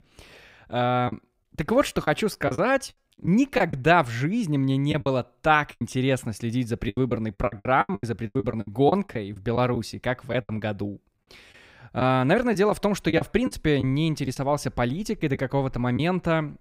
Э, так вот, что хочу сказать. Никогда в жизни мне не было так интересно следить за предвыборной программой, за предвыборной гонкой в Беларуси, как в этом году. Uh, наверное, дело в том, что я в принципе не интересовался политикой до какого-то момента,